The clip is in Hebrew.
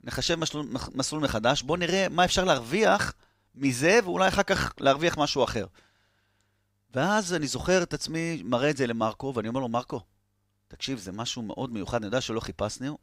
נחשב מסלול מחדש, בואו נראה מה אפשר להרוויח מזה, ואולי אחר כך להרוויח משהו אחר. ואז אני זוכר את עצמי מראה את זה למרקו, ואני אומר לו, מרקו, תקשיב, זה משהו מאוד מיוחד, אני יודע שלא חיפשנו,